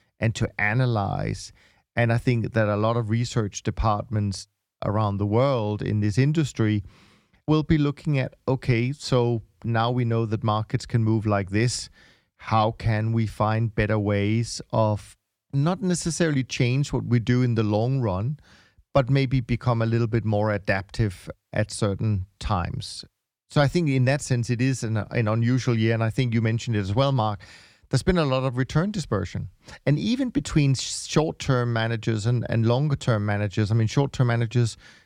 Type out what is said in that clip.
and to analyze. And I think that a lot of research departments around the world in this industry will be looking at okay, so now we know that markets can move like this, how can we find better ways of? Not necessarily change what we do in the long run, but maybe become a little bit more adaptive at certain times. So I think in that sense, it is an, an unusual year. And I think you mentioned it as well, Mark. There's been a lot of return dispersion. And even between short term managers and, and longer term managers, I mean, short term managers